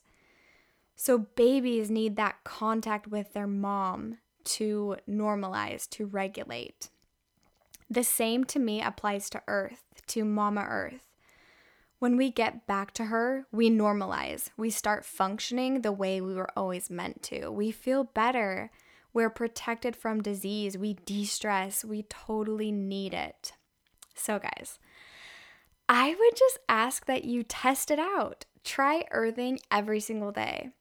So babies need that contact with their mom to normalize, to regulate. The same to me applies to Earth, to Mama Earth. When we get back to her, we normalize. We start functioning the way we were always meant to. We feel better. We're protected from disease. We de stress. We totally need it. So, guys, I would just ask that you test it out. Try earthing every single day.